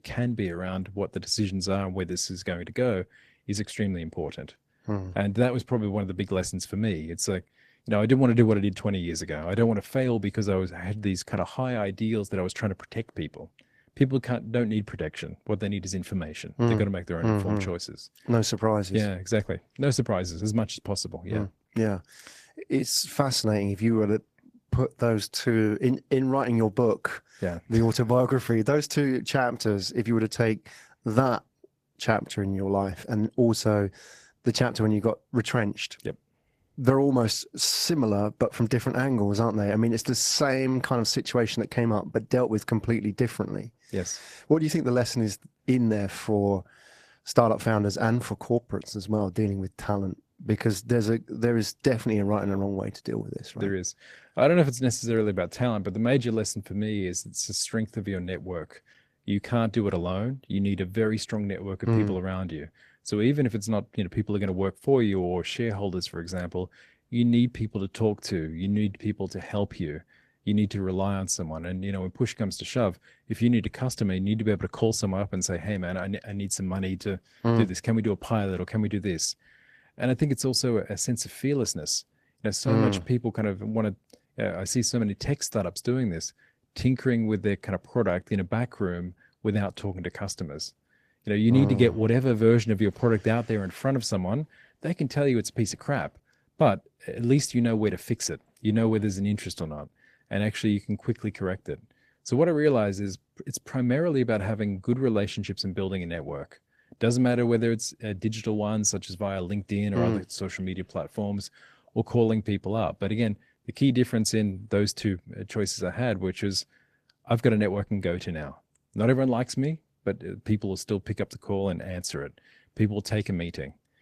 can be around what the decisions are and where this is going to go is extremely important. Hmm. And that was probably one of the big lessons for me. It's like, you know, I didn't want to do what I did twenty years ago. I don't want to fail because I was had these kind of high ideals that I was trying to protect people. People can't don't need protection. What they need is information. Hmm. They've got to make their own hmm. informed choices. No surprises. Yeah, exactly. No surprises. As much as possible. Yeah. Hmm. Yeah. It's fascinating if you were to Put those two in in writing your book, yeah. the autobiography. Those two chapters, if you were to take that chapter in your life and also the chapter when you got retrenched, yep. they're almost similar but from different angles, aren't they? I mean, it's the same kind of situation that came up, but dealt with completely differently. Yes. What do you think the lesson is in there for startup founders and for corporates as well, dealing with talent? Because there's a, there is definitely a right and a wrong way to deal with this. Right? There is. I don't know if it's necessarily about talent, but the major lesson for me is it's the strength of your network. You can't do it alone. You need a very strong network of mm. people around you. So even if it's not, you know, people are going to work for you or shareholders, for example, you need people to talk to. You need people to help you. You need to rely on someone. And you know, when push comes to shove, if you need a customer, you need to be able to call someone up and say, "Hey, man, I, ne- I need some money to mm. do this. Can we do a pilot? Or can we do this?" And I think it's also a sense of fearlessness. You know, so mm. much people kind of want to. Uh, I see so many tech startups doing this, tinkering with their kind of product in a back room without talking to customers. You know, you need oh. to get whatever version of your product out there in front of someone. They can tell you it's a piece of crap, but at least you know where to fix it. You know where there's an interest or not, and actually you can quickly correct it. So what I realize is it's primarily about having good relationships and building a network. Doesn't matter whether it's a digital one, such as via LinkedIn or Mm. other social media platforms, or calling people up. But again, the key difference in those two choices I had, which is I've got a networking go to now. Not everyone likes me, but people will still pick up the call and answer it. People will take a meeting.